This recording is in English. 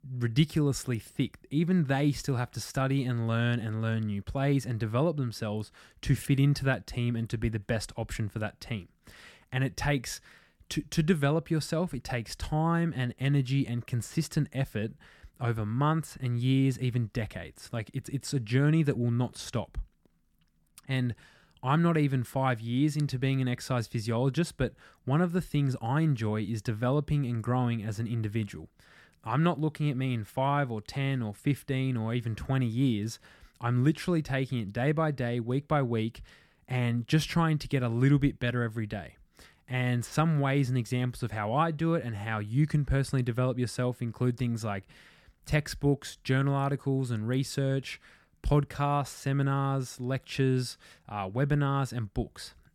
ridiculously thick even they still have to study and learn and learn new plays and develop themselves to fit into that team and to be the best option for that team and it takes to to develop yourself it takes time and energy and consistent effort over months and years even decades like it's it's a journey that will not stop and i'm not even 5 years into being an exercise physiologist but one of the things i enjoy is developing and growing as an individual i'm not looking at me in five or ten or fifteen or even 20 years i'm literally taking it day by day week by week and just trying to get a little bit better every day and some ways and examples of how i do it and how you can personally develop yourself include things like textbooks journal articles and research podcasts seminars lectures uh, webinars and books